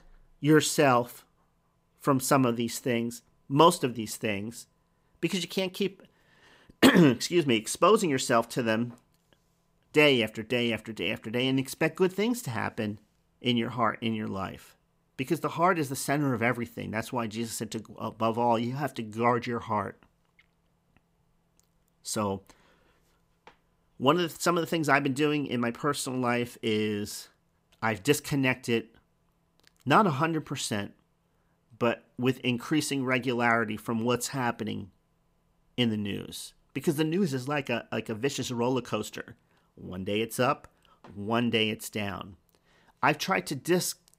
yourself from some of these things, most of these things, because you can't keep. Excuse me, exposing yourself to them day after day after day after day, and expect good things to happen in your heart in your life because the heart is the center of everything that's why Jesus said to above all, you have to guard your heart so one of the some of the things I've been doing in my personal life is I've disconnected not a hundred percent but with increasing regularity from what's happening in the news. Because the news is like a, like a vicious roller coaster. One day it's up, one day it's down. I've tried to